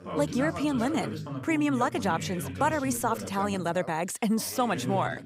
like European linen, premium luggage options, buttery soft Italian leather bags, and so much more.